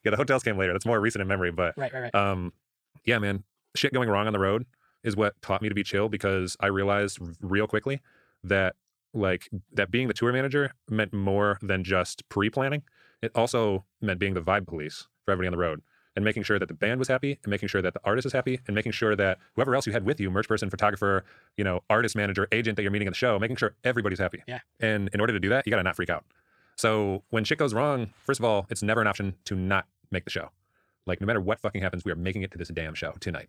yeah, the hotels came later. That's more recent in memory, but. Right, right, right. um, Yeah, man. Shit going wrong on the road is what taught me to be chill because I realized real quickly that, like, that being the tour manager meant more than just pre planning. It also meant being the vibe police for everybody on the road and making sure that the band was happy and making sure that the artist is happy and making sure that whoever else you had with you, merch person, photographer, you know, artist manager, agent that you're meeting in the show, making sure everybody's happy. Yeah. And in order to do that, you gotta not freak out. So when shit goes wrong, first of all, it's never an option to not make the show. Like no matter what fucking happens, we are making it to this damn show tonight,